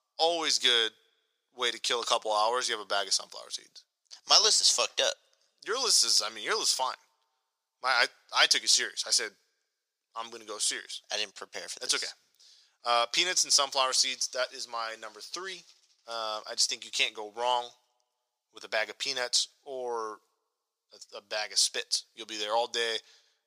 always good way to kill a couple hours. You have a bag of sunflower seeds. My list is fucked up. Your list is. I mean, your list is fine. My, I, I took it serious. I said I'm gonna go serious. I didn't prepare for That's this. That's okay. Uh, peanuts and sunflower seeds, that is my number three. Uh, I just think you can't go wrong with a bag of peanuts or a, a bag of spits. You'll be there all day.